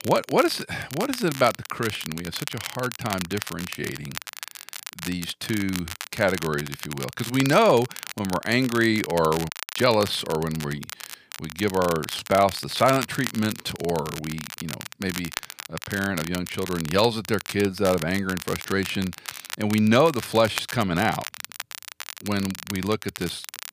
what what is it, what is it about the Christian we have such a hard time differentiating these two categories if you will because we know when we're angry or when jealous or when we we give our spouse the silent treatment or we you know maybe a parent of young children yells at their kids out of anger and frustration and we know the flesh is coming out when we look at this